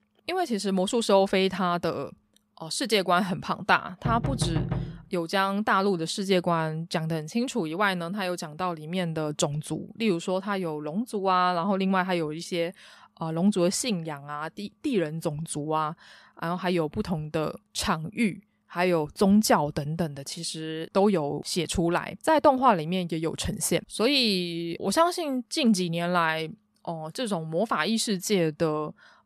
。因为其实魔术师欧菲他的哦、呃、世界观很庞大，他不只有将大陆的世界观讲得很清楚以外呢，他有讲到里面的种族，例如说他有龙族啊，然后另外还有一些啊、呃、龙族的信仰啊，地地人种族啊，然后还有不同的场域。还有宗教等等的，其实都有写出来，在动画里面也有呈现，所以我相信近几年来，哦、呃，这种魔法异世界的